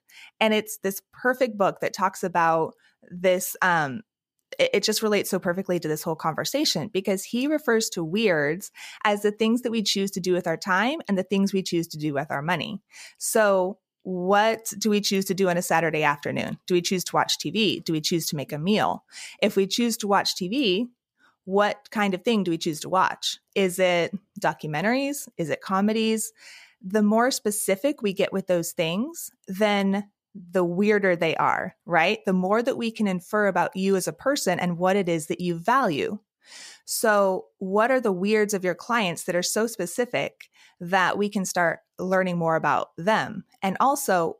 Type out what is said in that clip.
And it's this perfect book that talks about this. Um, it, it just relates so perfectly to this whole conversation because he refers to weirds as the things that we choose to do with our time and the things we choose to do with our money. So, what do we choose to do on a Saturday afternoon? Do we choose to watch TV? Do we choose to make a meal? If we choose to watch TV, what kind of thing do we choose to watch? Is it documentaries? Is it comedies? The more specific we get with those things, then the weirder they are, right? The more that we can infer about you as a person and what it is that you value. So, what are the weirds of your clients that are so specific that we can start? Learning more about them. And also,